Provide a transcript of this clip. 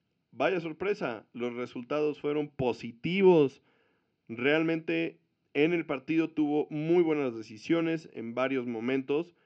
vaya sorpresa, los resultados fueron positivos. Realmente en el partido tuvo muy buenas decisiones en varios momentos.